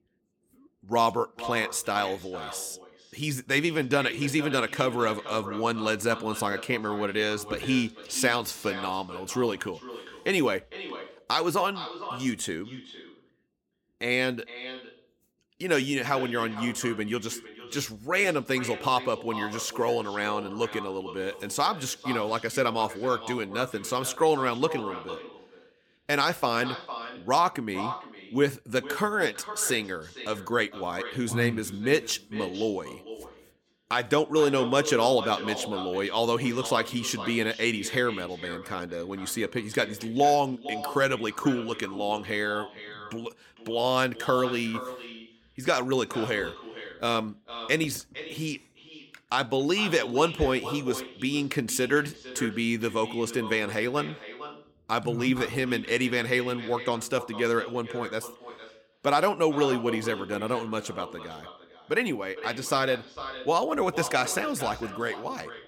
Robert Plant style voice. He's they've even done it. He's even done a cover of of one Led Zeppelin song. I can't remember what it is, but he sounds phenomenal. It's really cool. Anyway, I was on YouTube and you know, you know how when you're on YouTube and you'll just just random things will pop up when you're just scrolling around and looking a little bit. And so I'm just, you know, like I said I'm off work, doing nothing. So I'm scrolling around looking a little bit. And I find Rock me with the current singer of great white whose mm-hmm. name is mitch malloy i don't really know much at all about mitch malloy although he looks like he should be in an 80s hair metal band kinda when you see a pic he's got these long incredibly cool looking long hair bl- blonde curly he's got really cool hair um, and he's he i believe at one point he was being considered to be the vocalist in van halen I believe mm-hmm. that him and Eddie Van Halen worked on stuff together at one point. That's, but I don't know really what he's ever done. I don't know much about the guy. But anyway, I decided. Well, I wonder what this guy sounds like with Great White